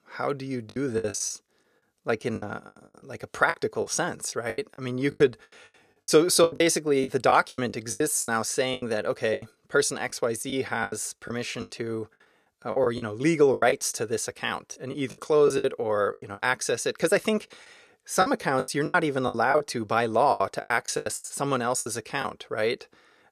how do you do this like in a like a practical sense right i mean you could so so basically the document exists now saying that okay person xyz has permission to or, you know, legal rights to this account and either close it or, you know, access it. Because I think some accounts you're not even allowed to by law to access someone else's account, right?